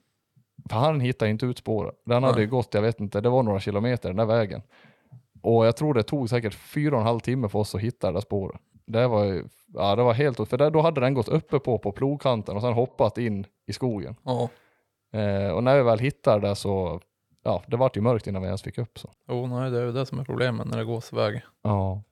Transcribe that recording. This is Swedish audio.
för han hittade inte ut spåren. den mm. hade ju gått, jag vet inte, det var några kilometer den där vägen. Och jag tror det tog säkert fyra och en halv timme för oss att hitta det där spåret. Det var ju, ja det var helt otroligt, för då hade den gått uppe på, på plogkanten och sen hoppat in i skogen. Oh. Och när vi väl hittar det så, ja, det vart ju mörkt innan vi ens fick upp. Oh, jo, det är ju det som är problemet, när det går så väg.